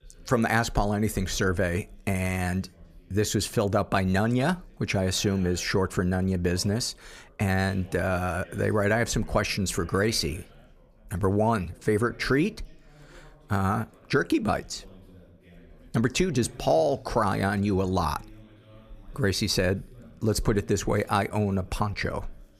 from the Ask Paul Anything survey, and this was filled up by nanya which i assume is short for nanya business and uh, they write i have some questions for gracie number one favorite treat uh, jerky bites number two does paul cry on you a lot gracie said let's put it this way i own a poncho